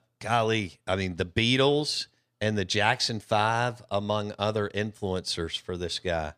golly, I mean, the Beatles and the Jackson Five, among other influencers for this guy.